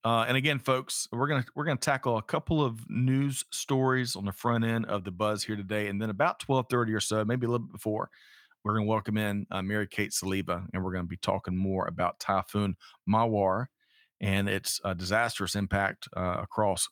uh, and again, folks, we're gonna we're gonna tackle a couple of news stories on the front end of the buzz here today, and then about twelve thirty or so, maybe a little bit before, we're gonna welcome in uh, Mary Kate Saliba, and we're gonna be talking more about Typhoon Mawar and its uh, disastrous impact uh, across